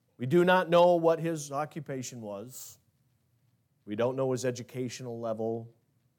we do not know what his occupation was we don't know his educational level